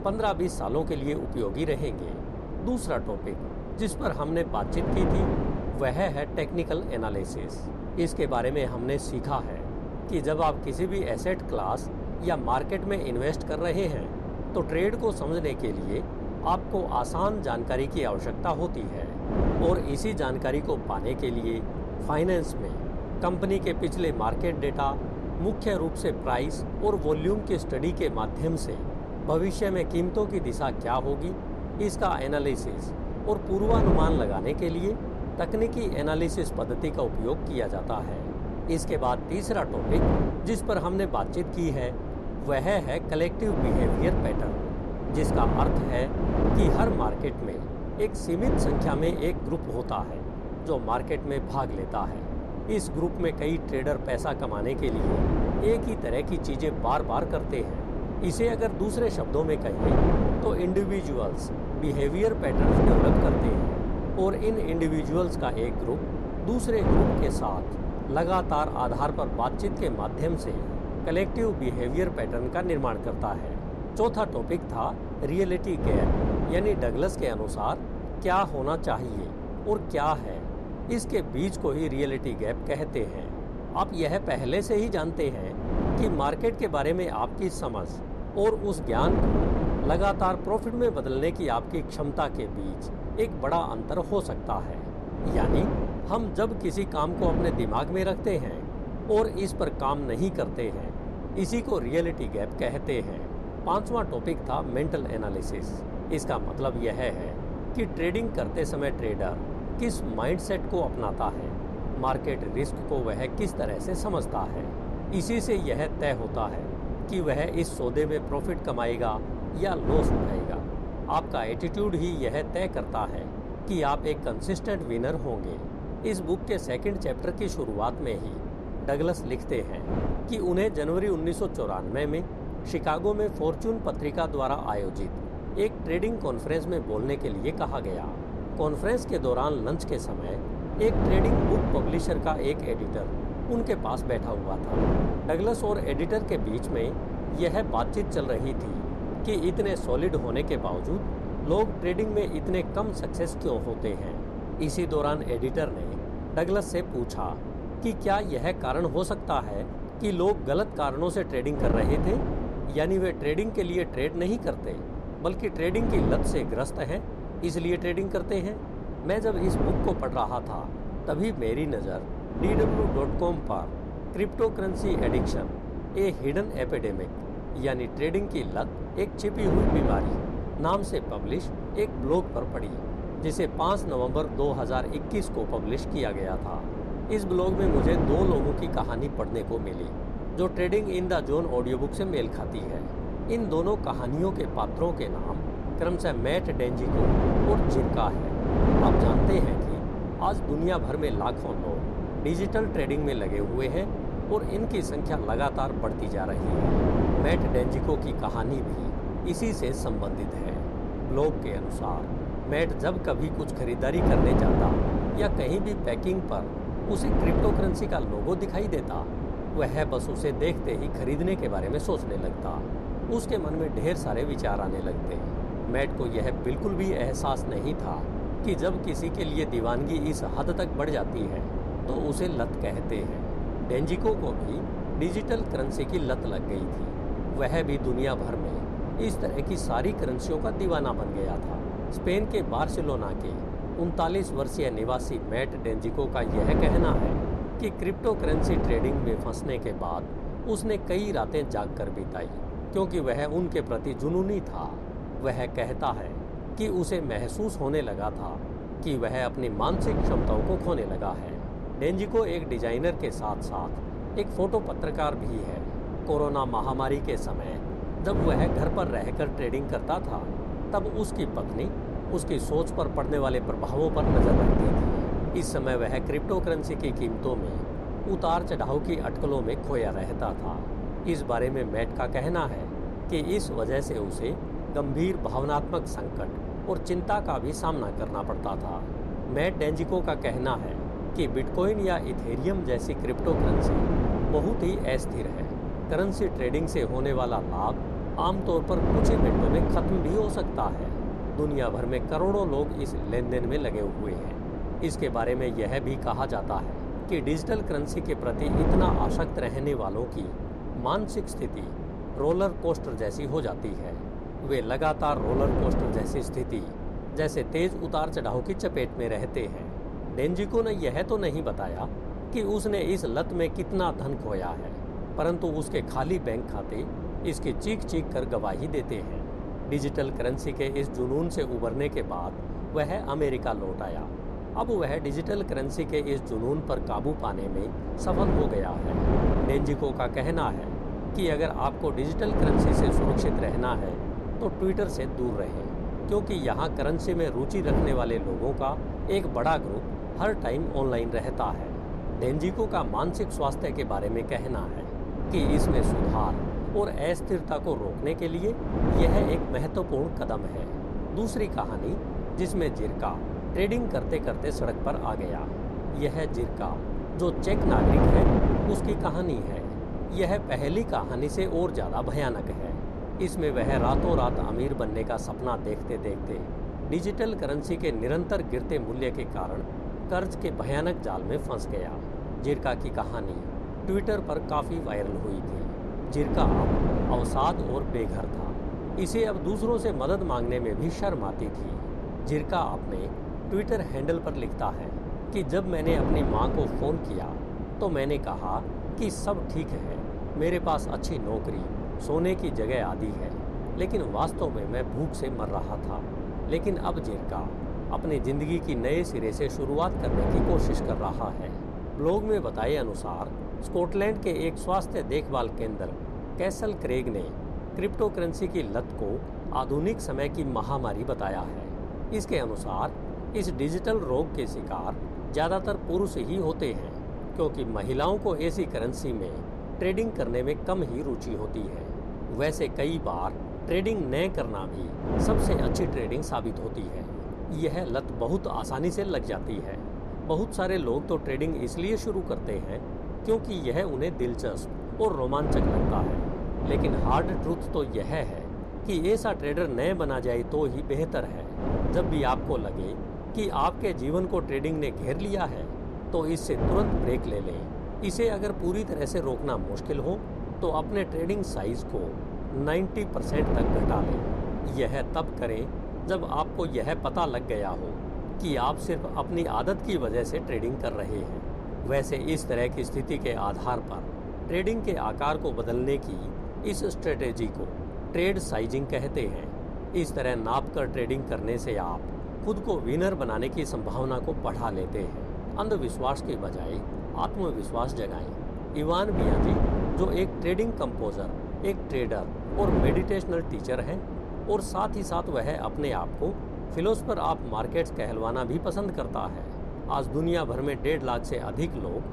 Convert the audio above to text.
पंद्रह बीस सालों के लिए उपयोगी रहेंगे दूसरा टॉपिक जिस पर हमने बातचीत की थी वह है टेक्निकल एनालिसिस इसके बारे में हमने सीखा है कि जब आप किसी भी एसेट क्लास या मार्केट में इन्वेस्ट कर रहे हैं तो ट्रेड को समझने के लिए आपको आसान जानकारी की आवश्यकता होती है और इसी जानकारी को पाने के लिए फाइनेंस में कंपनी के पिछले मार्केट डेटा मुख्य रूप से प्राइस और वॉल्यूम के स्टडी के माध्यम से भविष्य में कीमतों की दिशा क्या होगी इसका एनालिसिस और पूर्वानुमान लगाने के लिए तकनीकी एनालिसिस पद्धति का उपयोग किया जाता है इसके बाद तीसरा टॉपिक जिस पर हमने बातचीत की है वह है कलेक्टिव बिहेवियर पैटर्न जिसका अर्थ है की हर मार्केट में एक सीमित संख्या में एक ग्रुप होता है जो मार्केट में भाग लेता है इस ग्रुप में कई ट्रेडर पैसा कमाने के लिए एक ही तरह की चीजें बार बार करते हैं इसे अगर दूसरे शब्दों में कहें तो इंडिविजुअल्स बिहेवियर पैटर्न्स डेवलप करते हैं और इन इंडिविजुअल्स का एक ग्रुप दूसरे ग्रुप के साथ लगातार आधार पर बातचीत के माध्यम से कलेक्टिव बिहेवियर पैटर्न का निर्माण करता है चौथा टॉपिक था रियलिटी गैप यानी डगलस के अनुसार क्या होना चाहिए और क्या है इसके बीच को ही रियलिटी गैप कहते हैं आप यह पहले से ही जानते हैं कि मार्केट के बारे में आपकी समझ और उस ज्ञान को लगातार प्रॉफिट में बदलने की आपकी क्षमता के बीच एक बड़ा अंतर हो सकता है यानी हम जब किसी काम को अपने दिमाग में रखते हैं और इस पर काम नहीं करते हैं इसी को रियलिटी गैप कहते हैं पांचवा टॉपिक था मेंटल एनालिसिस इसका मतलब यह है कि ट्रेडिंग करते समय ट्रेडर किस माइंडसेट को अपनाता है मार्केट रिस्क को वह किस तरह से समझता है इसी से यह तय होता है कि वह इस सौदे में प्रॉफिट कमाएगा या लॉस उठाएगा आपका एटीट्यूड ही यह तय करता है कि आप एक कंसिस्टेंट विनर होंगे इस बुक के सेकंड चैप्टर की शुरुआत में ही डगलस लिखते हैं कि उन्हें जनवरी उन्नीस में, में शिकागो में फॉर्च्यून पत्रिका द्वारा आयोजित एक ट्रेडिंग कॉन्फ्रेंस में बोलने के लिए कहा गया कॉन्फ्रेंस के दौरान लंच के समय एक ट्रेडिंग बुक पब्लिशर का एक एडिटर उनके पास बैठा हुआ था डगलस और एडिटर के बीच में यह बातचीत चल रही थी कि इतने सॉलिड होने के बावजूद लोग ट्रेडिंग में इतने कम सक्सेस क्यों होते हैं इसी दौरान एडिटर ने डगलस से पूछा कि क्या यह कारण हो सकता है कि लोग गलत कारणों से ट्रेडिंग कर रहे थे यानी वे ट्रेडिंग के लिए ट्रेड नहीं करते बल्कि ट्रेडिंग की लत से ग्रस्त है इसलिए ट्रेडिंग करते हैं मैं जब इस बुक को पढ़ रहा था तभी मेरी नजर डीडब्ल्यू डॉट कॉम पर crypto currency addiction hidden epidemic यानी ट्रेडिंग की लत एक छिपी हुई बीमारी नाम से पब्लिश एक ब्लॉग पर पड़ी जिसे 5 नवंबर 2021 को पब्लिश किया गया था इस ब्लॉग में मुझे दो लोगों की कहानी पढ़ने को मिली जो trading in the zone audio book से मेल खाती है इन दोनों कहानियों के पात्रों के नाम क्रमशः मैट डेंजिको और जिरका है आप जानते हैं कि आज दुनिया भर में लाखों लोग डिजिटल ट्रेडिंग में लगे हुए हैं और इनकी संख्या लगातार बढ़ती जा रही है मैट डेंजिको की कहानी भी इसी से संबंधित है ब्लॉग के अनुसार मैट जब कभी कुछ खरीदारी करने जाता या कहीं भी पैकिंग पर उसे क्रिप्टो का लोगो दिखाई देता वह बस उसे देखते ही खरीदने के बारे में सोचने लगता उसके मन में ढेर सारे विचार आने लगते मैट को यह बिल्कुल भी एहसास नहीं था कि जब किसी के लिए दीवानगी इस हद तक बढ़ जाती है तो उसे लत कहते हैं डेंजिको को भी डिजिटल करेंसी की लत लग गई थी वह भी दुनिया भर में इस तरह की सारी करंसियों का दीवाना बन गया था स्पेन के बार्सिलोना के उनतालीस वर्षीय निवासी मैट डेंजिको का यह कहना है कि क्रिप्टो करेंसी ट्रेडिंग में फंसने के बाद उसने कई रातें जागकर बिताई क्योंकि वह उनके प्रति जुनूनी था वह कहता है कि उसे महसूस होने लगा था कि वह अपनी मानसिक क्षमताओं को खोने लगा है डेंजिको एक डिजाइनर के साथ साथ एक फोटो पत्रकार भी है कोरोना महामारी के समय जब वह घर पर रहकर ट्रेडिंग करता था तब उसकी पत्नी उसकी सोच पर पड़ने वाले प्रभावों पर नजर रखती थी इस समय वह क्रिप्टो करेंसी की कीमतों में उतार चढ़ाव की अटकलों में खोया रहता था इस बारे में मैट का कहना है कि इस वजह से उसे गंभीर भावनात्मक संकट और चिंता का भी सामना करना पड़ता था मैट डेंजिको का कहना है कि बिटकॉइन या इथेरियम जैसी क्रिप्टो करेंसी बहुत ही अस्थिर है करेंसी ट्रेडिंग से होने वाला लाभ आमतौर पर कुछ ही मिनटों में खत्म भी हो सकता है दुनिया भर में करोड़ों लोग इस लेन देन में लगे हुए हैं इसके बारे में यह भी कहा जाता है कि डिजिटल करेंसी के प्रति इतना आशक्त रहने वालों की मानसिक स्थिति रोलर कोस्टर जैसी हो जाती है वे लगातार रोलर कोस्टर जैसी स्थिति जैसे तेज उतार चढाव की चपेट में रहते हैं तो कि कितना है परंतु उसके खाली बैंक खाते इसकी चीख चीख कर गवाही देते हैं डिजिटल करेंसी के इस जुनून से उबरने के बाद वह अमेरिका लौट आया अब वह डिजिटल करेंसी के इस जुनून पर काबू पाने में सफल हो गया है डेंजिको का कहना है कि अगर आपको डिजिटल करेंसी से सुरक्षित रहना है तो ट्विटर से दूर रहें क्योंकि यहाँ करेंसी में रुचि रखने वाले लोगों का एक बड़ा ग्रुप हर टाइम ऑनलाइन रहता है डेंजिको का मानसिक स्वास्थ्य के बारे में कहना है कि इसमें सुधार और अस्थिरता को रोकने के लिए यह एक महत्वपूर्ण कदम है दूसरी कहानी जिसमें जिरका ट्रेडिंग करते करते सड़क पर आ गया यह जिरका जो चेक नागरिक है उसकी कहानी है यह पहली कहानी से और ज्यादा भयानक है इसमें वह रातों रात अमीर बनने का सपना देखते देखते डिजिटल करेंसी के निरंतर गिरते मूल्य के कारण कर्ज के भयानक जाल में फंस गया जिरका की कहानी ट्विटर पर काफी वायरल हुई थी जिरका अब अवसाद और बेघर था इसे अब दूसरों से मदद मांगने में भी शर्म आती थी जिरका अपने ट्विटर हैंडल पर लिखता है कि जब मैंने अपनी मां को फोन किया तो मैंने कहा कि सब ठीक है मेरे पास अच्छी नौकरी सोने की जगह आदि है लेकिन वास्तव में मैं भूख से मर रहा था लेकिन अब जेरका अपनी जिंदगी की नए सिरे से शुरुआत करने की कोशिश कर रहा है ब्लॉग में बताए अनुसार स्कॉटलैंड के एक स्वास्थ्य देखभाल केंद्र कैसल क्रेग ने करेंसी की लत को आधुनिक समय की महामारी बताया है इसके अनुसार इस डिजिटल रोग के शिकार ज्यादातर पुरुष ही होते हैं क्योंकि महिलाओं को ऐसी करेंसी में ट्रेडिंग करने में कम ही रुचि होती है वैसे कई बार ट्रेडिंग न करना भी सबसे अच्छी ट्रेडिंग साबित होती है यह लत बहुत आसानी से लग जाती है बहुत सारे लोग तो ट्रेडिंग इसलिए शुरू करते हैं क्योंकि यह उन्हें दिलचस्प और रोमांचक लगता है लेकिन हार्ड ट्रूथ तो यह है कि ऐसा ट्रेडर नए बना जाए तो ही बेहतर है जब भी आपको लगे कि आपके जीवन को ट्रेडिंग ने घेर लिया है तो इससे तुरंत ब्रेक ले लें इसे अगर पूरी तरह से रोकना मुश्किल हो तो अपने ट्रेडिंग साइज को 90 परसेंट तक घटा लें यह तब करें जब आपको यह पता लग गया हो कि आप सिर्फ अपनी आदत की वजह से ट्रेडिंग कर रहे हैं वैसे इस तरह की स्थिति के आधार पर ट्रेडिंग के आकार को बदलने की इस स्ट्रेटेजी को ट्रेड साइजिंग कहते हैं इस तरह नाप कर ट्रेडिंग करने से आप खुद को विनर बनाने की संभावना को बढ़ा लेते हैं अंधविश्वास के बजाय आत्मविश्वास जगाएं इवान बियाजी जो एक ट्रेडिंग कंपोजर, एक ट्रेडर और मेडिटेशनल टीचर हैं और साथ ही साथ वह अपने आप को फिलोसफर ऑफ मार्केट्स कहलवाना भी पसंद करता है आज दुनिया भर में डेढ़ लाख से अधिक लोग